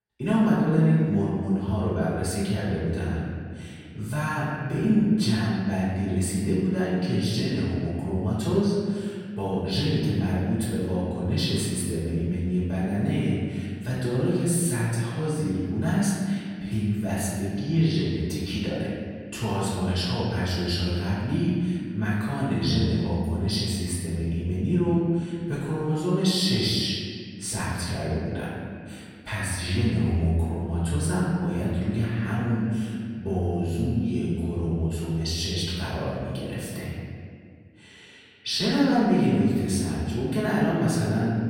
اینا اومده بودن این مرمون ها رو بررسی کرده بودن و به این جمعبندی رسیده بودن که ژن هوموکروماتوز با ژنی که مربوط به واکنش سیستم ایمنی بدنه و دارای صدها زیرگونه است پیوستگی ژنتیکی داره تو آزمایش ها و پژوهش های قبلی مکان ژن واکنش سیستم ایمنی رو به کروموزوم 6 ثبت کرده بودن پس ژن هوموکروماتوز هم باید روی همون بازوی کروموزوم شش قرار می گرفته شنونده ی نکته سنج ممکنه الان مثلا